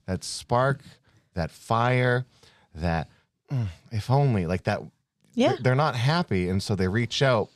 that spark, that fire, that if only like that. Yeah, they're not happy, and so they reach out.